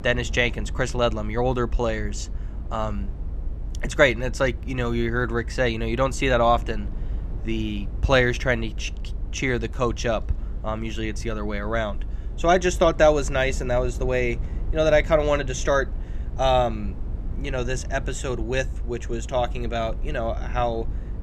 Dennis Jenkins, Chris Ledlam, your older players. um, It's great. And it's like, you know, you heard Rick say, you know, you don't see that often the players trying to. Cheer the coach up. Um, usually, it's the other way around. So I just thought that was nice, and that was the way you know that I kind of wanted to start, um, you know, this episode with, which was talking about you know how